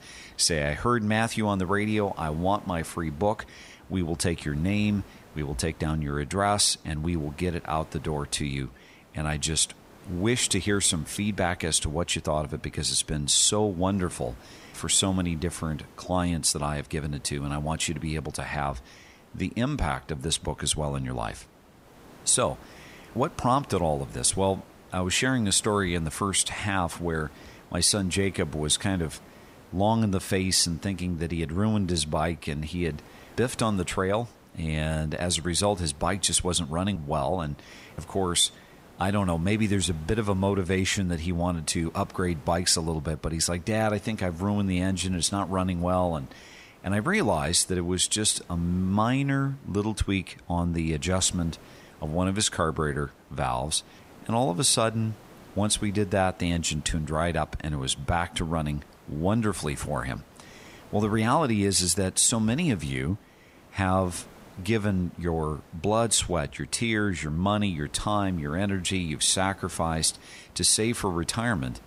Say, I heard Matthew on the radio. I want my free book. We will take your name, we will take down your address, and we will get it out the door to you. And I just wish to hear some feedback as to what you thought of it because it's been so wonderful for so many different clients that I have given it to and I want you to be able to have the impact of this book as well in your life. So, what prompted all of this? Well, I was sharing a story in the first half where my son Jacob was kind of long in the face and thinking that he had ruined his bike and he had biffed on the trail and as a result his bike just wasn't running well and of course I don't know. Maybe there's a bit of a motivation that he wanted to upgrade bikes a little bit, but he's like, Dad, I think I've ruined the engine. It's not running well. And, and I realized that it was just a minor little tweak on the adjustment of one of his carburetor valves. And all of a sudden, once we did that, the engine tuned right up and it was back to running wonderfully for him. Well, the reality is, is that so many of you have Given your blood, sweat, your tears, your money, your time, your energy you've sacrificed to save for retirement.